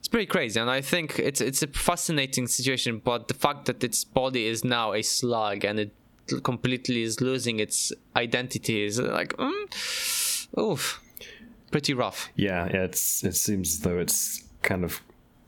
pretty crazy, and I think it's it's a fascinating situation. But the fact that its body is now a slug and it completely is losing its identity is like, mm, oof, pretty rough. Yeah, yeah, it's it seems as though it's kind of